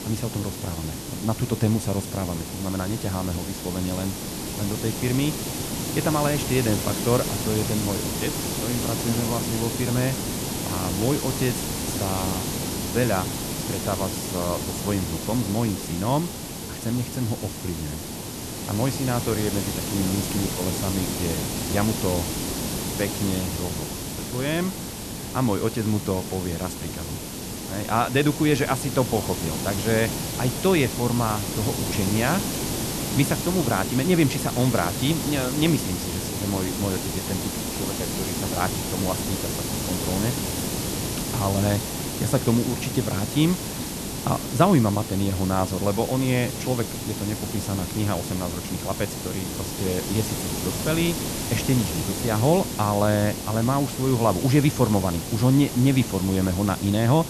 a my sa o tom rozprávame. Na túto tému sa rozprávame. To znamená, neťaháme ho vyslovene len, len do tej firmy. Je tam ale ešte jeden faktor a to je ten môj otec, s ktorým pracujeme vlastne vo firme. A môj otec sa veľa stretáva s, so svojím vnukom, s mojím synom a chcem, nechcem ho ovplyvňuje. A môj synátor je medzi takými mlynskými kolesami, kde ja mu to pekne dlho vysvetlujem a môj otec mu to povie raz príkazom. A dedukuje, že asi to pochopil. Takže aj to je forma toho učenia. My sa k tomu vrátime. Neviem, či sa on vráti. Nemyslím si, že, že môj, môj otec je ten typ človeka, ktorý sa vráti k tomu a spýta sa kontrolne. Ale ja sa k tomu určite vrátim. A zaujíma ten jeho názor, lebo on je človek, je to nepopísaná kniha, 18-ročný chlapec, ktorý proste je síce už dospelý, ešte nič nedosiahol, ale, ale má už svoju hlavu, už je vyformovaný, už ne, nevyformujeme ho nevyformujeme na iného.